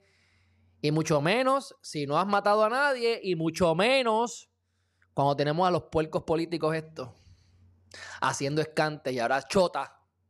Y mucho menos si no has matado a nadie, y mucho menos cuando tenemos a los puercos políticos esto haciendo escante y ahora chota